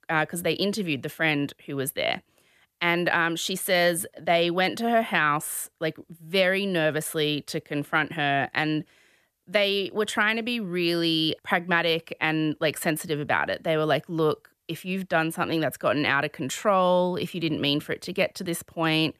because uh, they interviewed the friend who was there. And um, she says they went to her house like very nervously to confront her and they were trying to be really pragmatic and like sensitive about it. They were like, look, if you've done something that's gotten out of control, if you didn't mean for it to get to this point,